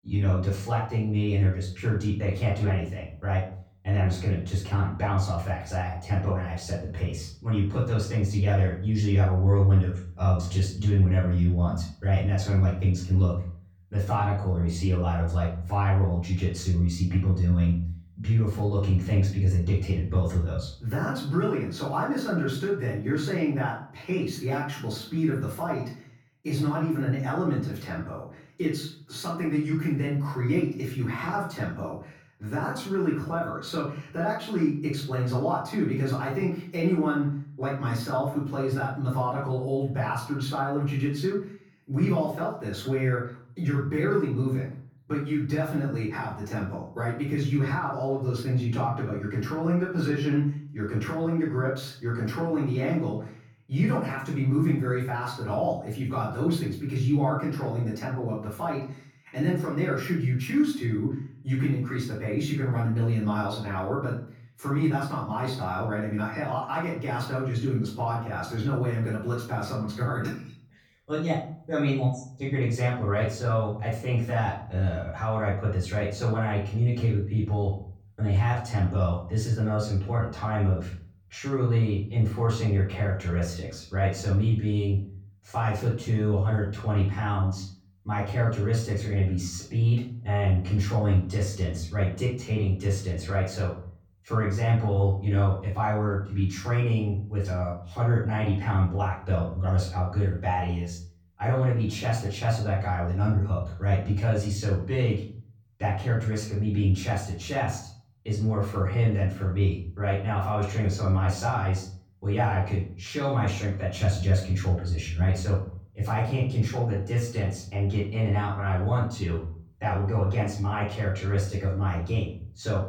you know, deflecting me, and they're just pure deep they can't do anything, right? And then I'm just going to just count, bounce off that because I had tempo, and I have set the pace. When you put those things together, usually you have a whirlwind of of just doing whatever you want, right. And that's when, like, things can look methodical or you see a lot of, like viral jujitsu where you see people doing beautiful looking things because they dictated both of those. That's brilliant. So I misunderstood then you're saying that pace, the actual speed of the fight, is not even an element of tempo. It's something that you can then create if you have tempo. That's really clever. So, that actually explains a lot too, because I think anyone like myself who plays that methodical old bastard style of jujitsu, we've all felt this where you're barely moving, but you definitely have the tempo, right? Because you have all of those things you talked about. You're controlling the position, you're controlling the grips, you're controlling the angle. You don't have to be moving very fast at all if you've got those things because you are controlling the tempo of the fight. And then from there, should you choose to, you can increase the pace. You can run a million miles an hour, but for me, that's not my style, right? I mean, I, hell, I get gassed out just doing this podcast. There's no way I'm going to blitz past someone's guard. well, yeah, I mean that's a good example, right? So I think that uh, how would I put this, right? So when I communicate with people, when they have tempo, this is the most important time of truly enforcing your characteristics, right? So me being five foot two, 120 pounds, my characteristics are going to be speed and controlling distance right dictating distance right so for example you know if i were to be training with a 190 pound black belt regardless of how good or bad he is i don't want to be chest to chest with that guy with an underhook right because he's so big that characteristic of me being chest to chest is more for him than for me right now if i was training with someone my size well yeah i could show my strength that chest to chest control position right so if i can't control the distance and get in and out when i want to that would go against my characteristic of my game. So